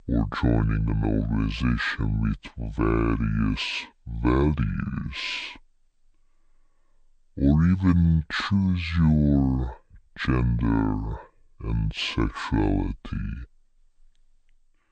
or joining an organization with various values, or even choose your gender and sexuality?